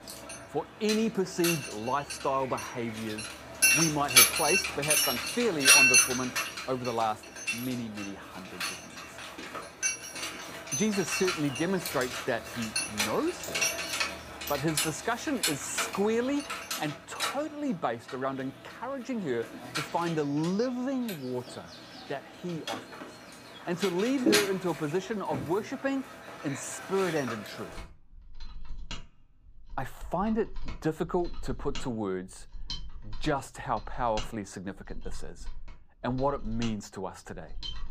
for any perceived lifestyle behaviors we might have placed, perhaps unfairly, on this woman over the last. Many, many hundreds of years. Jesus certainly demonstrates that he knows her, but his discussion is squarely and totally based around encouraging her to find the living water that he offers and to lead her into a position of worshipping in spirit and in truth. I find it difficult to put to words just how powerfully significant this is. And what it means to us today.